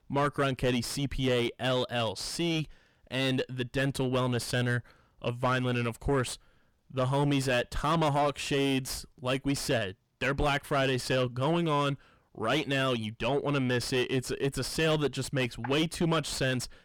Mark Ronchetti, CPA LLC, and the Dental Wellness Center. Of vinyl and of course, the homies at Tomahawk Shades. Like we said, their Black Friday sale going on right now. You don't want to miss it. It's it's a sale that just makes way too much sense